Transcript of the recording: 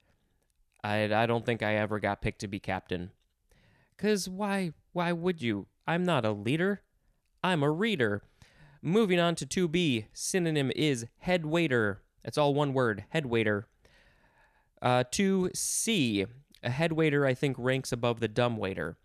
I I don't think I ever got picked to be captain, cause why why would you? I'm not a leader, I'm a reader. Moving on to two B synonym is head waiter. It's all one word head waiter. Two uh, C a head waiter I think ranks above the dumb waiter.